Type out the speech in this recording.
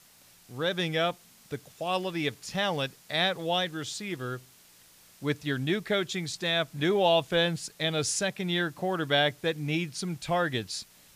revving up the quality of talent at wide receiver with your new coaching staff, new offense, and a second year quarterback that needs some targets